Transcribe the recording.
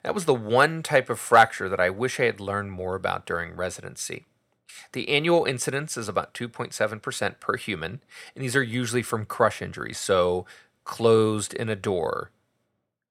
that was the one type of fracture that I wish I had learned more about during residency. The annual incidence is about 2.7% per human, and these are usually from crush injuries, so closed in a door